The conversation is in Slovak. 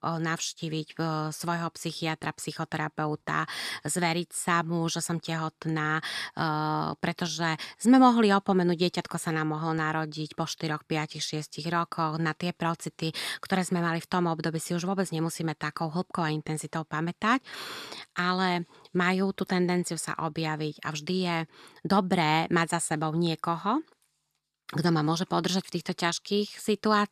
navštíviť svojho psychiatra, psychoterapeuta, zveriť sa mu, že som tehotná, pretože sme mohli opomenúť, dieťatko sa nám mohlo narodiť po 4, 5, 6 rokoch na tie procity, ktoré sme mali v tom období, si už vôbec nemusíme takou hĺbkou a intenzitou pamätať, ale majú tú tendenciu sa objaviť a vždy je dobré mať za sebou niekoho. Kto ma môže podržať v týchto ťažkých